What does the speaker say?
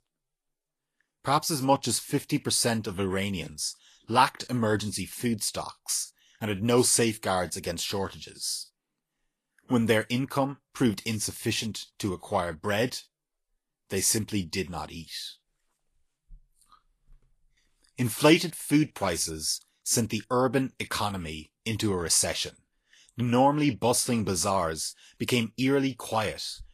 perhaps as much as 50% of iranians lacked emergency food stocks and had no safeguards against shortages when their income proved insufficient to acquire bread they simply did not eat. inflated food prices sent the urban economy into a recession normally bustling bazaars became eerily quiet